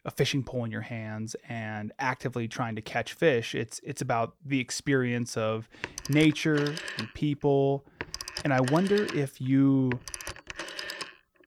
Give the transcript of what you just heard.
a fishing pole in your hands and actively trying to catch fish. It's it's about the experience of nature and people. And I wonder if you